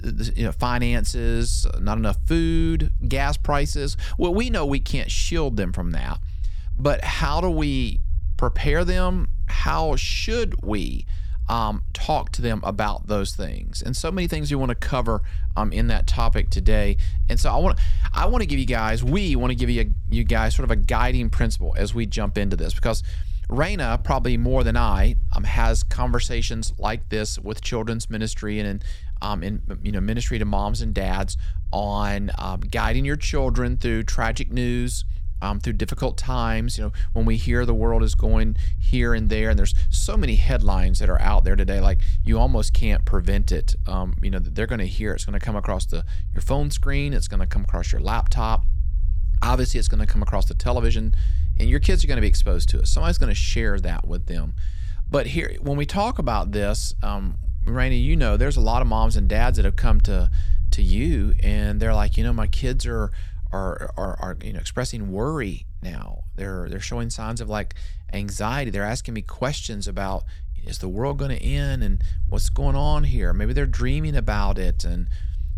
you know, finances, not enough food, gas prices, well, we know we can't shield them from that, but how do we prepare them? how should we, um, talk to them about those things? and so many things you want to cover, um, in that topic today. and so i want to, i want to give you guys, we want to give you, you guys sort of a guiding principle as we jump into this, because raina probably more than i, um, has conversations like this with children's ministry and in, in um, you know, ministry to moms and dads on um, guiding your children through tragic news, um, through difficult times. You know, when we hear the world is going here and there, and there's so many headlines that are out there today, like you almost can't prevent it. Um, you know, they're going to hear it's going to come across the your phone screen. It's going to come across your laptop. Obviously, it's going to come across the television, and your kids are going to be exposed to it. Somebody's going to share that with them. But here, when we talk about this. Um, Rainey, you know, there's a lot of moms and dads that have come to to you and they're like, you know, my kids are are are, are you know, expressing worry now. They're they're showing signs of like anxiety. They're asking me questions about is the world going to end and what's going on here? Maybe they're dreaming about it and